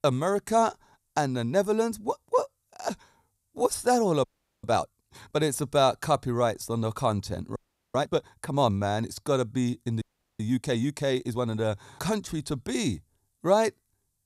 America and the Netherlands? What, what, uh, what's that all about? But it's about copyrights on the content, right? But come on, man. It's got to be in the UK. UK is one of the country to be, right?